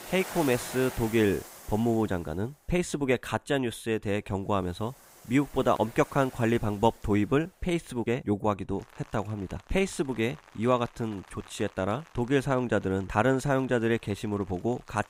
헤이코 메스 독일 법무부 장관은 페이스북의 가짜뉴스에 대해 경고하면서 미국보다 엄격한 관리 방법 도입을 페이스북에 요구하기도 했다고 합니다. 페이스북의 이와 같은 조치에 따라 독일 사용자들은 다른 사용자들의 게시물을 보고